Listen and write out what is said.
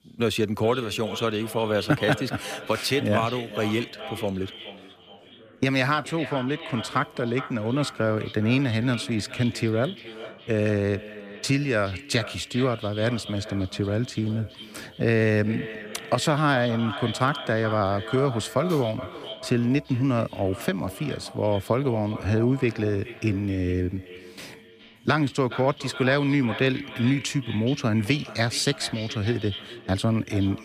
når jeg siger den korte version, så er det ikke for at være sarkastisk. Hvor tæt ja. var du reelt på Formel 1? Jamen, jeg har to Formel 1-kontrakter liggende underskrevet Den ene er henholdsvis Cantirel, Tidligere Jackie Stewart var verdensmester med Tyrrell-teamet. Øhm, og så har jeg en kontrakt, da jeg var kører hos Folkevogn til 1985, hvor Folkevogn havde udviklet en øh, lang, stor kort. De skulle lave en ny model, en ny type motor. En VR6-motor hed det. Altså en,